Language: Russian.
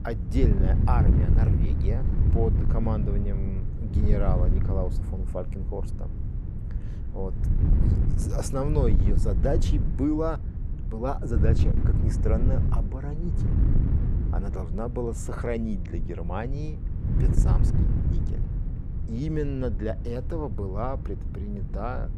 отдельная армия Норвегия под командованием генерала Николауса фон Фалькенхорста. Вот. И основной ее задачей была, была задача, как ни странно, оборонительная. Она должна была сохранить для Германии Петсамский никель именно для этого была предпринята,